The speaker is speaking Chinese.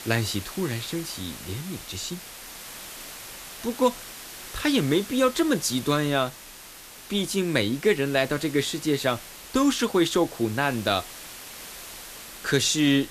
兰西突然升起怜悯之心。不过，他也没必要这么极端呀。毕竟，每一个人来到这个世界上都是会受苦难的。可是